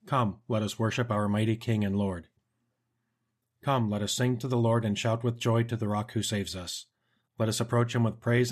Come, let us worship our mighty King and Lord. Come, let us sing to the Lord and shout with joy to the rock who saves us. Let us approach him with